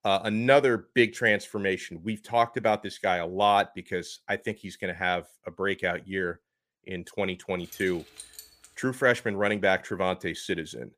Uh, another big transformation. We've talked about this guy a lot because I think he's going to have a breakout year in 2022. True freshman running back, Trevante Citizen.